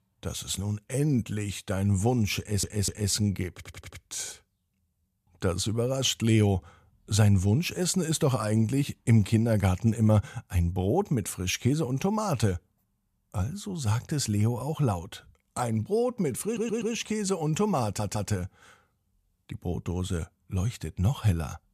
dass es nun endlich dein Wunschessen gibt. Das überrascht Leo, sein Wunschessen ist doch eigentlich im Kindergarten immer ein Brot mit Frischkäse und Tomate. Also sagt es Leo auch laut ein Brot mit Frischkäse und Tomate. Die Brotdose leuchtet noch heller